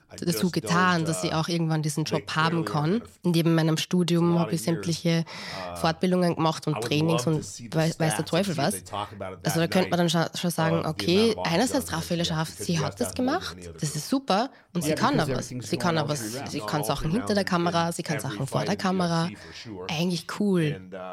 dazu getan dass ich auch irgendwann diesen Job haben kann neben meinem Studium habe ich sämtliche Fortbildungen gemacht und Trainings und weiß der Teufel was also, da könnte man dann schon sagen, okay, einerseits Raffaele Scharf, sie hat das gemacht, das ist super, und sie kann da was. Sie kann da was, sie kann Sachen hinter der Kamera, sie kann Sachen vor der Kamera, eigentlich cool. Hm.